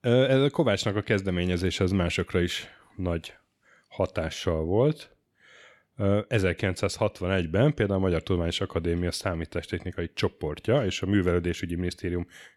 Ez a Kovácsnak a kezdeményezés az másokra is nagy hatással volt. 1961-ben például a Magyar Tudományos Akadémia számítástechnikai csoportja és a Művelődésügyi Minisztérium